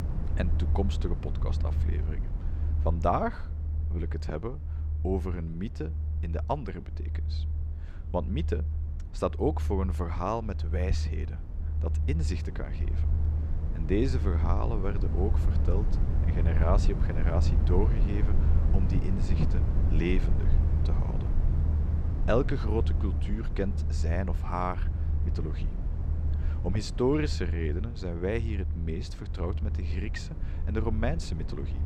En toekomstige podcastafleveringen. Vandaag wil ik het hebben over een mythe in de andere betekenis. Want mythe staat ook voor een verhaal met wijsheden, dat inzichten kan geven. En deze verhalen werden ook verteld en generatie op generatie doorgegeven om die inzichten levendig te houden. Elke grote cultuur kent zijn of haar mythologie. Om historische redenen zijn wij hier het meest vertrouwd met de Griekse en de Romeinse mythologie.